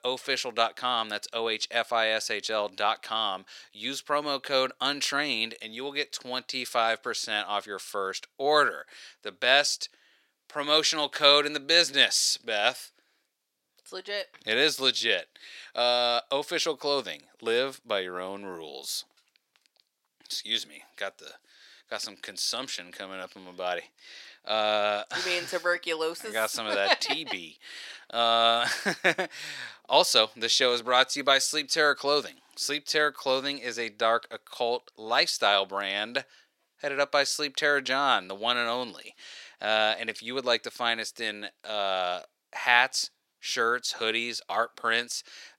official.com. That's O-H-F-I-S-H-L dot Use promo code UNTRAINED and you will get 25% off your first order. The best promotional code in the business, Beth. It's legit. It is legit. Uh, official clothing. Live by your own rules. Excuse me. Got the... Got some consumption coming up in my body. Uh, you mean tuberculosis? I got some of that TB. uh, also, the show is brought to you by Sleep Terror Clothing. Sleep Terror Clothing is a dark occult lifestyle brand headed up by Sleep Terror John, the one and only. Uh, and if you would like to find us in uh, hats... Shirts, hoodies, art prints,